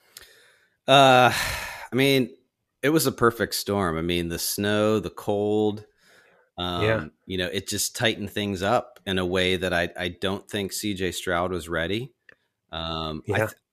Uh I mean it was a perfect storm. I mean the snow, the cold um, yeah. you know it just tightened things up in a way that I, I don't think CJ Stroud was ready. Um yeah.